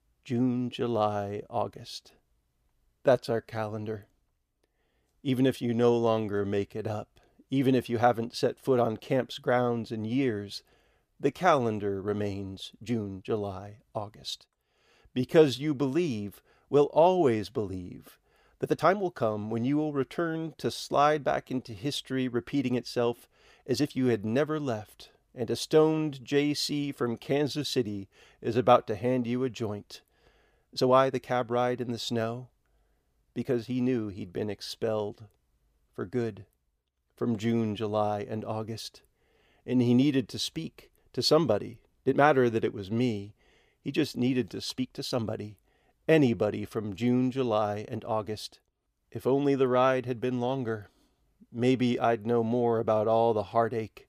june july august that's our calendar even if you no longer make it up even if you haven't set foot on camp's grounds in years the calendar remains June, July, August. Because you believe, will always believe, that the time will come when you will return to slide back into history repeating itself as if you had never left and a stoned J.C. from Kansas City is about to hand you a joint. So why the cab ride in the snow? Because he knew he'd been expelled for good from June, July, and August. And he needed to speak, to somebody. Didn't matter that it was me. He just needed to speak to somebody, anybody from June, July, and August. If only the ride had been longer. Maybe I'd know more about all the heartache,